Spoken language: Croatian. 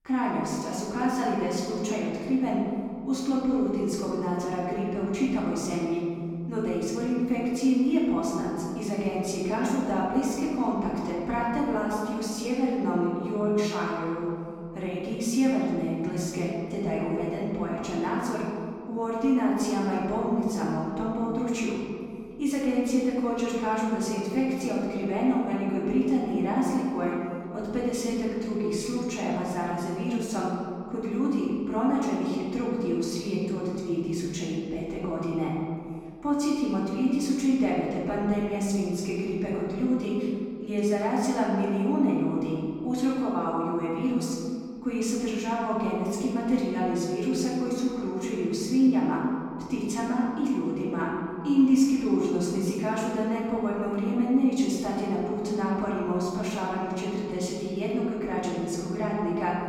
kraljevstva su kazali da je slučaj otkriven u sklopu rutinskog nadzora gripe u čitavoj zemlji, no da izvor infekcije nije poznat. Iz agencije kažu da bliske kontakte prate vlasti u sjevernom Yorkshireu, regiji sjeverne Engleske, te da je uveden pojačan nadzor u ordinacijama i bolnicama u tom području. Iz agencije također kažu da se infekcija otkrivena u Velikoj Britaniji razlikuje od 52 drugih slučajeva zaraze virusom kod ljudi pronađenih drugdje u svijetu od 2005. godine. Podsjetimo, 2009. pandemija svinske gripe kod ljudi je zarazila milijune ljudi, uzrokovao ju je virus koji je sadržavao genetski materijal iz virusa koji su kružili u svinjama, pticama i ljudima. Indijski dužnosnici kažu da nepovoljno vrijeme neće stati na put naporima u spašavanju 41. građevinskog radnika